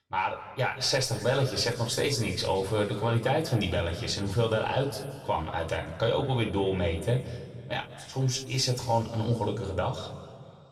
Maar ja, 60 belletjes zegt nog steeds niks over de kwaliteit van die belletjes en hoeveel daaruit kwam uiteindelijk. Kan je ook wel weer doormeten. Maar ja, soms is het gewoon een ongelukkige dag.